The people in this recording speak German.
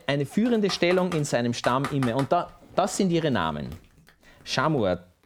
eine führende Stellung in seinem Stamm immer. Und da, das sind ihre Namen. Shamuat,